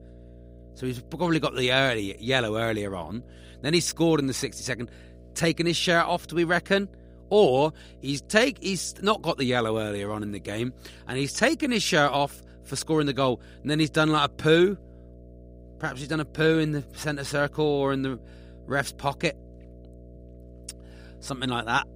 So he's probably got the early yellow earlier on. Then he scored in the 60 second. Taking his shirt off, do we reckon? Or he's take, he's not got the yellow earlier on in the game. And he's taken his shirt off for scoring the goal. And then he's done like a poo. Perhaps he's done a poo in the centre circle or in the ref's pocket. Something like that,